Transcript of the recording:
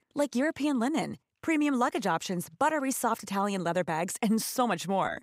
like European linen, premium luggage options, buttery soft Italian leather bags, and so much more.